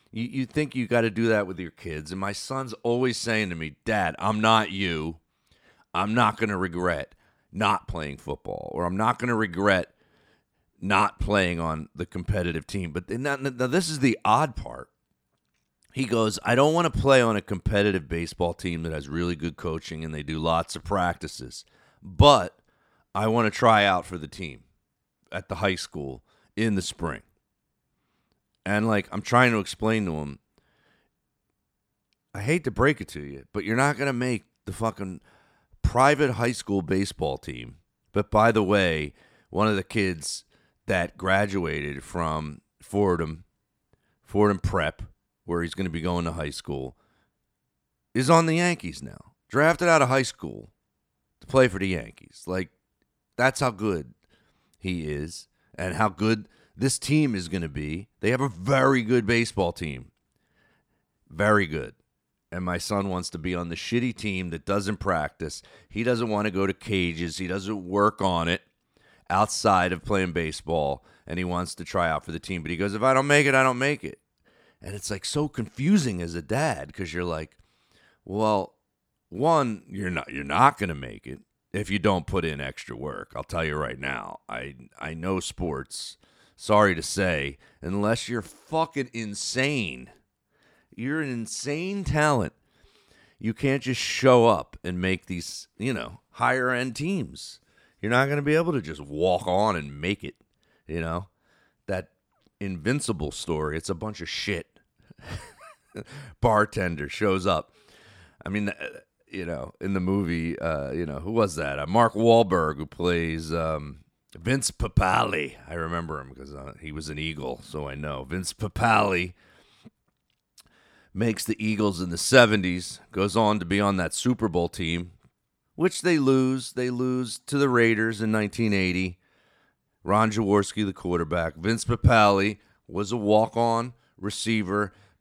you, you think you got to do that with your kids. And my son's always saying to me, Dad, I'm not you. I'm not going to regret not playing football or I'm not going to regret not playing on the competitive team. But not, now, this is the odd part. He goes, I don't want to play on a competitive baseball team that has really good coaching and they do lots of practices. But. I want to try out for the team at the high school in the spring. And, like, I'm trying to explain to him. I hate to break it to you, but you're not going to make the fucking private high school baseball team. But by the way, one of the kids that graduated from Fordham, Fordham prep, where he's going to be going to high school, is on the Yankees now, drafted out of high school to play for the Yankees. Like, that's how good he is and how good this team is going to be. They have a very good baseball team. Very good. And my son wants to be on the shitty team that doesn't practice. He doesn't want to go to cages. He doesn't work on it outside of playing baseball and he wants to try out for the team, but he goes, "If I don't make it, I don't make it." And it's like so confusing as a dad cuz you're like, "Well, one you're not you're not going to make it." if you don't put in extra work i'll tell you right now i i know sports sorry to say unless you're fucking insane you're an insane talent you can't just show up and make these you know higher end teams you're not going to be able to just walk on and make it you know that invincible story it's a bunch of shit bartender shows up i mean You know, in the movie, uh, you know, who was that? Uh, Mark Wahlberg, who plays um, Vince Papali. I remember him because he was an Eagle, so I know. Vince Papali makes the Eagles in the 70s, goes on to be on that Super Bowl team, which they lose. They lose to the Raiders in 1980. Ron Jaworski, the quarterback. Vince Papali was a walk on receiver.